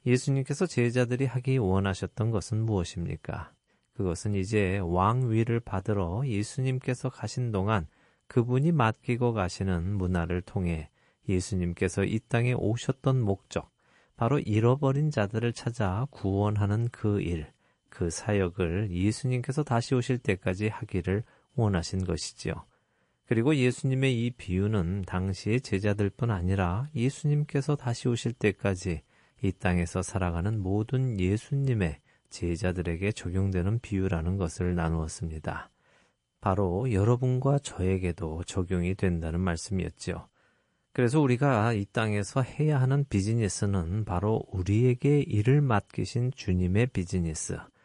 예수님께서 제자들이 하기 원하셨던 것은 무엇입니까? 그것은 이제 왕위를 받으러 예수님께서 가신 동안 그분이 맡기고 가시는 문화를 통해 예수님께서 이 땅에 오셨던 목적, 바로 잃어버린 자들을 찾아 구원하는 그 일, 그 사역을 예수님께서 다시 오실 때까지 하기를 원하신 것이지요. 그리고 예수님의 이 비유는 당시의 제자들 뿐 아니라 예수님께서 다시 오실 때까지 이 땅에서 살아가는 모든 예수님의 제자들에게 적용되는 비유라는 것을 나누었습니다. 바로 여러분과 저에게도 적용이 된다는 말씀이었죠. 그래서 우리가 이 땅에서 해야 하는 비즈니스는 바로 우리에게 일을 맡기신 주님의 비즈니스,